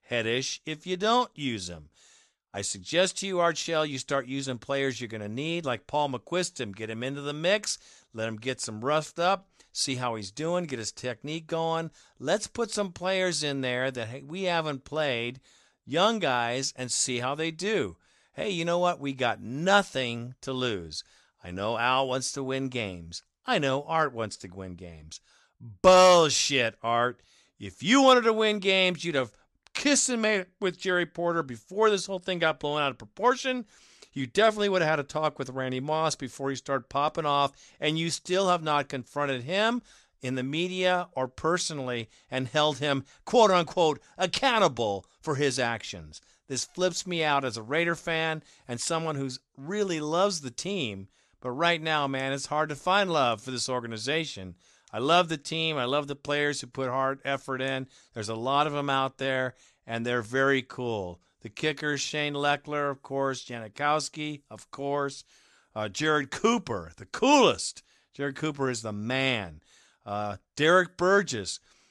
Headish if you don't use him. I suggest to you, Art Shell, you start using players you're going to need, like Paul McQuiston. Get him into the mix. Let him get some rust up. See how he's doing. Get his technique going. Let's put some players in there that hey, we haven't played, young guys, and see how they do. Hey, you know what? We got nothing to lose. I know Al wants to win games. I know Art wants to win games. Bullshit, Art. If you wanted to win games, you'd have. Kissing mate with Jerry Porter before this whole thing got blown out of proportion, you definitely would have had a talk with Randy Moss before he started popping off, and you still have not confronted him in the media or personally and held him quote unquote accountable for his actions. This flips me out as a Raider fan and someone who really loves the team, but right now, man, it's hard to find love for this organization. I love the team. I love the players who put hard effort in. There's a lot of them out there, and they're very cool. The kickers, Shane Leckler, of course, Janikowski, of course, uh, Jared Cooper, the coolest. Jared Cooper is the man. Uh, Derek Burgess,